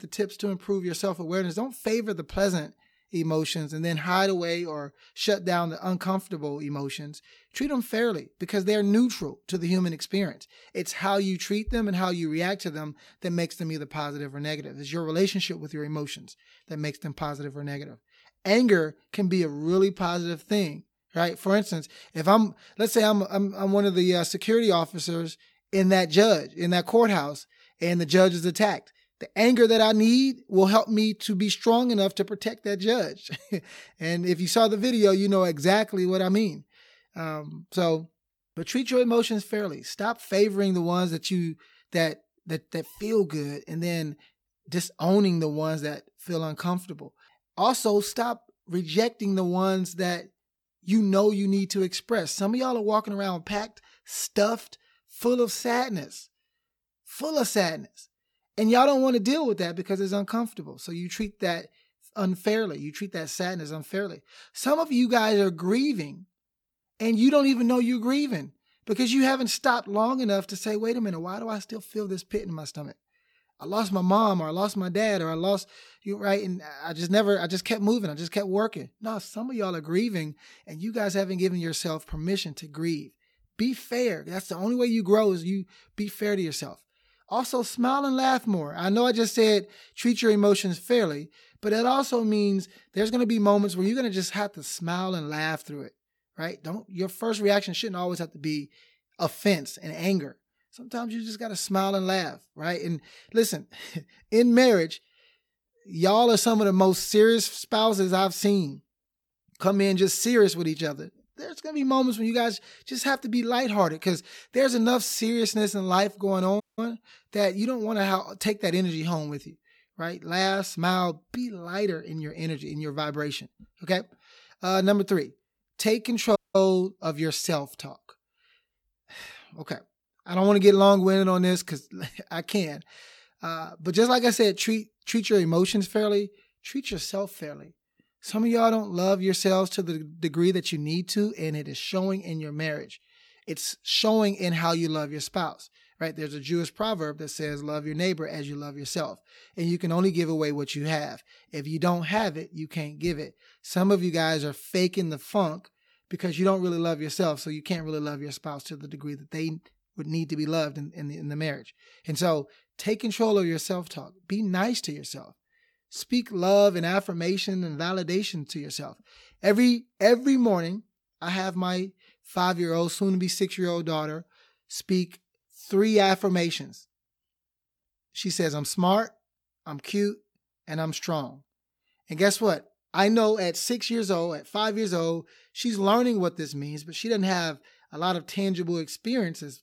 the tips to improve your self awareness, don't favor the pleasant. Emotions and then hide away or shut down the uncomfortable emotions. Treat them fairly because they are neutral to the human experience. It's how you treat them and how you react to them that makes them either positive or negative. It's your relationship with your emotions that makes them positive or negative. Anger can be a really positive thing, right? For instance, if I'm, let's say I'm, I'm, I'm one of the uh, security officers in that judge in that courthouse, and the judge is attacked the anger that i need will help me to be strong enough to protect that judge and if you saw the video you know exactly what i mean um, so but treat your emotions fairly stop favoring the ones that you that that that feel good and then disowning the ones that feel uncomfortable also stop rejecting the ones that you know you need to express some of y'all are walking around packed stuffed full of sadness full of sadness and y'all don't want to deal with that because it's uncomfortable, so you treat that unfairly. you treat that sadness unfairly. Some of you guys are grieving, and you don't even know you're grieving because you haven't stopped long enough to say, "Wait a minute, why do I still feel this pit in my stomach? I lost my mom or I lost my dad or I lost you right and I just never I just kept moving, I just kept working. No, some of y'all are grieving, and you guys haven't given yourself permission to grieve. Be fair. That's the only way you grow is you be fair to yourself. Also smile and laugh more. I know I just said treat your emotions fairly, but it also means there's going to be moments where you're going to just have to smile and laugh through it, right? Don't your first reaction shouldn't always have to be offense and anger. Sometimes you just got to smile and laugh, right? And listen, in marriage, y'all are some of the most serious spouses I've seen. Come in just serious with each other. There's gonna be moments when you guys just have to be lighthearted because there's enough seriousness in life going on that you don't want to take that energy home with you, right? Laugh, smile, be lighter in your energy, in your vibration. Okay. Uh, number three, take control of your self-talk. Okay, I don't want to get long-winded on this because I can, uh, but just like I said, treat treat your emotions fairly, treat yourself fairly. Some of y'all don't love yourselves to the degree that you need to, and it is showing in your marriage. It's showing in how you love your spouse, right? There's a Jewish proverb that says, Love your neighbor as you love yourself, and you can only give away what you have. If you don't have it, you can't give it. Some of you guys are faking the funk because you don't really love yourself, so you can't really love your spouse to the degree that they would need to be loved in, in, the, in the marriage. And so take control of your self talk, be nice to yourself. Speak love and affirmation and validation to yourself. Every, every morning, I have my five-year-old, soon-to-be six-year-old daughter speak three affirmations. She says, I'm smart, I'm cute, and I'm strong. And guess what? I know at six years old, at five years old, she's learning what this means, but she doesn't have a lot of tangible experiences